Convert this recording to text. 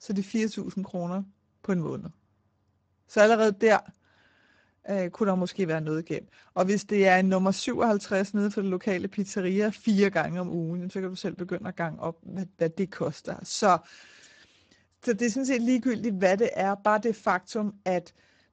så er det 4.000 kroner på en måned. Så allerede der, kunne der måske være noget gemt, Og hvis det er en nummer 57 nede for det lokale pizzeria fire gange om ugen, så kan du selv begynde at gang op, hvad det koster. Så, så det er sådan set ligegyldigt, hvad det er. Bare det faktum, at